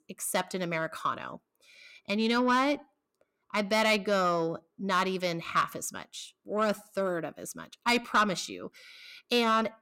except an americano. And you know what? I bet I go not even half as much or a third of as much. I promise you. And